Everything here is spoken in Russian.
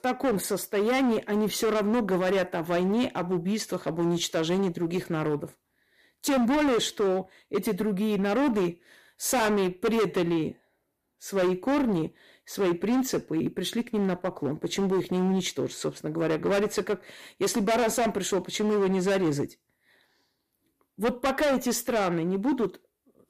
таком состоянии они все равно говорят о войне, об убийствах, об уничтожении других народов. Тем более, что эти другие народы сами предали свои корни, свои принципы и пришли к ним на поклон. Почему бы их не уничтожить, собственно говоря? Говорится, как если Бара сам пришел, почему его не зарезать? Вот пока эти страны не будут